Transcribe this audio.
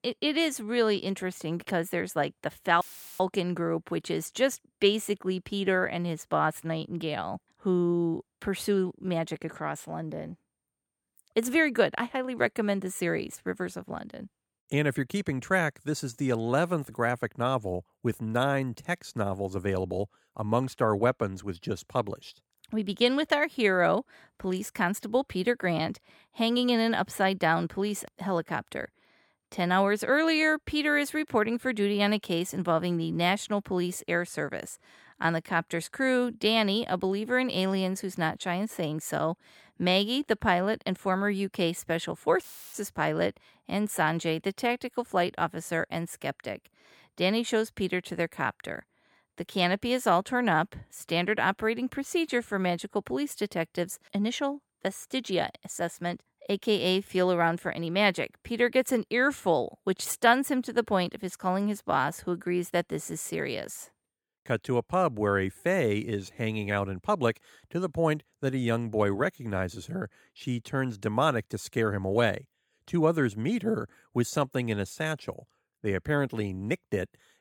It, it is really interesting because there's like the Falcon Group, which is just basically Peter and his boss, Nightingale, who pursue magic across London. It's very good. I highly recommend the series, Rivers of London. And if you're keeping track, this is the 11th graphic novel with nine text novels available. Amongst Our Weapons was just published. We begin with our hero, police constable Peter Grant, hanging in an upside down police helicopter. Ten hours earlier, Peter is reporting for duty on a case involving the National Police Air Service. On the copter's crew, Danny, a believer in aliens who's not shy in saying so, Maggie, the pilot and former UK Special Forces pilot, and Sanjay, the tactical flight officer and skeptic. Danny shows Peter to their copter. The canopy is all torn up. Standard operating procedure for magical police detectives: initial vestigia assessment, a.k.a. feel around for any magic. Peter gets an earful, which stuns him to the point of his calling his boss, who agrees that this is serious. Cut to a pub where a fae is hanging out in public, to the point that a young boy recognizes her. She turns demonic to scare him away. Two others meet her with something in a satchel. They apparently nicked it,